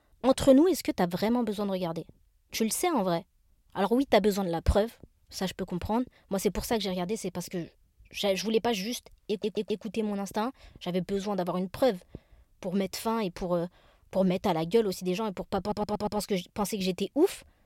entre nous, est-ce que tu as vraiment besoin de regarder Tu le sais en vrai. Alors oui, tu as besoin de la preuve, ça je peux comprendre. Moi, c'est pour ça que j'ai regardé, c'est parce que je voulais pas juste écouter mon instinct, j'avais besoin d'avoir une preuve pour mettre fin et pour euh, pour mettre à la gueule aussi des gens et pour ne pas penser que j'étais ouf.